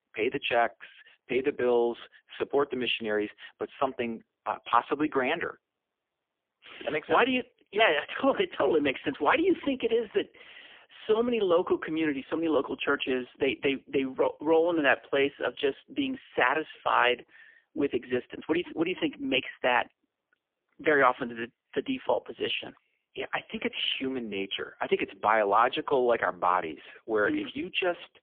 pay the checks pay the bills support the missionaries but something uh, possibly grander does that make sense why do you yeah it totally, it totally makes sense why do you think it is that so many local communities so many local churches they they they ro- roll into that place of just being satisfied with existence. What do you th- what do you think makes that very often the, the default position? Yeah, I think it's human nature. I think it's biological like our bodies, where mm-hmm. if you just